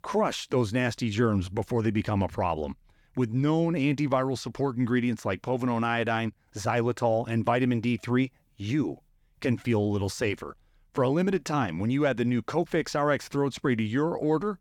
Crush those nasty germs before they become a problem. With known antiviral support ingredients like povidone iodine, xylitol, and vitamin D3, you can feel a little safer. For a limited time, when you add the new Cofix RX throat spray to your order,